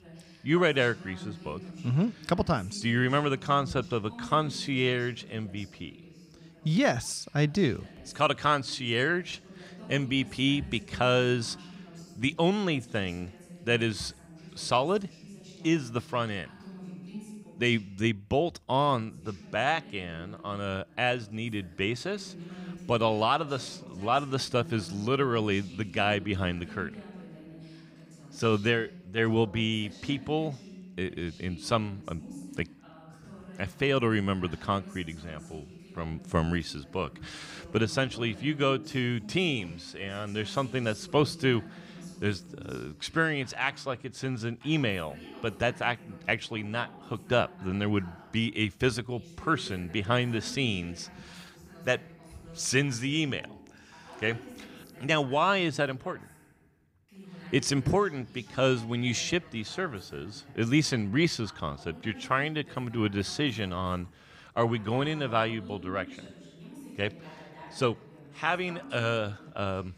you read eric reese's book a mm-hmm. couple times do you remember the concept of a concierge mvp yes i do it's called a concierge mvp because the only thing that is Solid is the front end. They they bolt on the back end on a as needed basis, but a lot of the a lot of the stuff is literally the guy behind the curtain. So there there will be people in some like I fail to remember the concrete example from from Reese's book, but essentially if you go to Teams and there's something that's supposed to there's uh, experience acts like it sends an email, but that's act- actually not hooked up. Then there would be a physical person behind the scenes that sends the email. Okay. Now, why is that important? It's important because when you ship these services, at least in Reese's concept, you're trying to come to a decision on: Are we going in a valuable direction? Okay. So having a, a